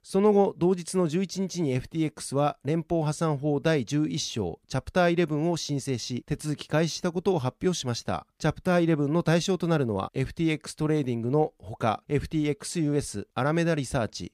その後同日の11日に FTX は連邦破産法第11章チャプター11を申請し手続き開始したことを発表しましたチャプター11の対象となるのは FTX トレーディングのほか FTX x u s アラメダリサーチ